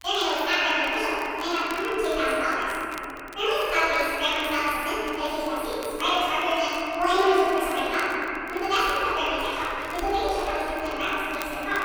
their handle is at grammarly and they have 102000 followers grammarly is a cloud-based grammar and spelling assistant that is used by students writers marketers and well anyone who's looking for some writing help one of the best things about grammarly tiktok is the way they show how these different demographics use their